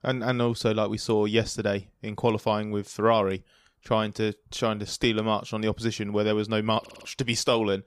and and also like we saw yesterday in qualifying with ferrari trying to trying to steal a march on the opposition where there was no march to be stolen